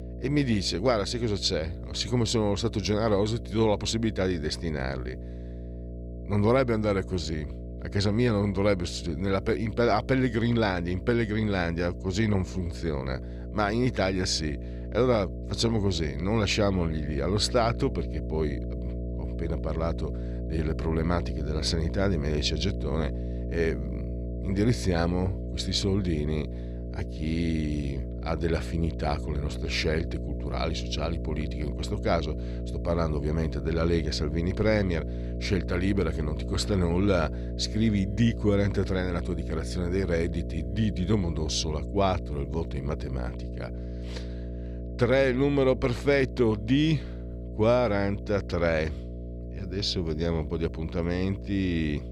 e mi dice, guarda, se cosa c'è? Siccome sono uno Stato generoso ti do la possibilità di destinarli. Non dovrebbe andare così, a casa mia non dovrebbe succedere, a Pellegrinlandia, in Pellegrinlandia così non funziona, ma in Italia sì. E allora facciamo così, non lasciamogli lì allo Stato, perché poi ho appena parlato delle problematiche della sanità, di Medici e Gettone, e... Indirizziamo questi soldini a chi ha dell'affinità con le nostre scelte culturali, sociali, politiche. In questo caso, sto parlando ovviamente della Lega, Salvini Premier. Scelta libera che non ti costa nulla. Scrivi D43 nella tua dichiarazione dei redditi, D di Domodossola 4, il voto in matematica 3, numero perfetto D43. E adesso vediamo un po' di appuntamenti.